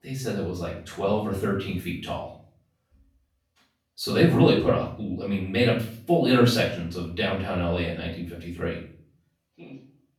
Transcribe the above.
they said it was like twelve or thirteen feet tall. So they really put up I mean, made up full intersections of downtown LA in